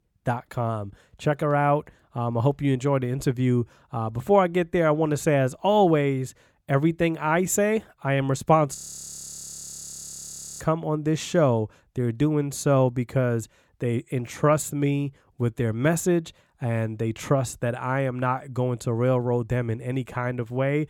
check her out um, i hope you enjoy the interview uh, before i get there i want to say as always everything i say i am responsible come on this show they're doing so because they entrust me with their message, and they trust that I am not going to railroad them in any kind of way.